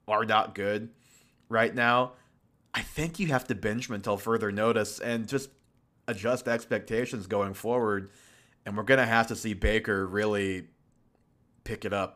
are not good right now. i think you have to bench him until further notice and just Adjust expectations going forward, and we're gonna have to see Baker really pick it up